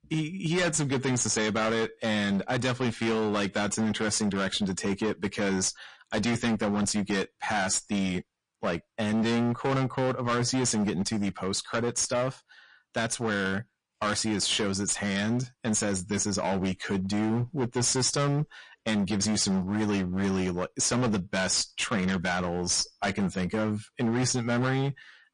he he had some good things to say about it, and I definitely feel like that's an interesting direction to take it because I do think that once you get past the like ending, quote unquote, of Arceus and get into the post credit stuff, that's where Arceus shows its hand and says this is all we could do with this system, and gives you some really, really like some of the best trainer battles I can think of in recent memory,